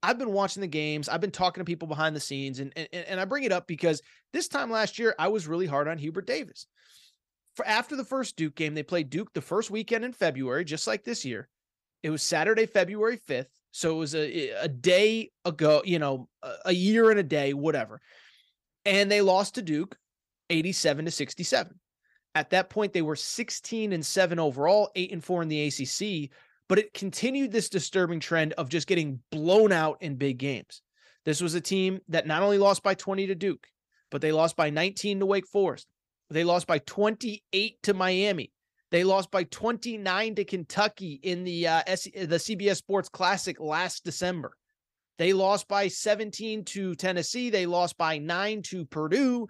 I've been watching the games, I've been talking to people behind the scenes, and and and I bring it up because this time last year I was really hard on Hubert Davis after the first duke game they played duke the first weekend in february just like this year it was saturday february 5th so it was a, a day ago you know a year and a day whatever and they lost to duke 87 to 67 at that point they were 16 and 7 overall 8 and 4 in the acc but it continued this disturbing trend of just getting blown out in big games this was a team that not only lost by 20 to duke but they lost by 19 to wake forest they lost by 28 to Miami. They lost by 29 to Kentucky in the uh, S- the CBS Sports Classic last December. They lost by 17 to Tennessee. They lost by nine to Purdue.